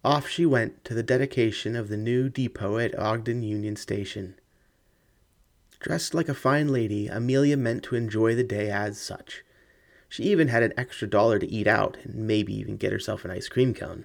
off she went to the dedication of the new depot at Ogden Union Station. Dressed like a fine lady, Amelia meant to enjoy the day as such she even had an extra dollar to eat out and maybe even get herself an ice cream cone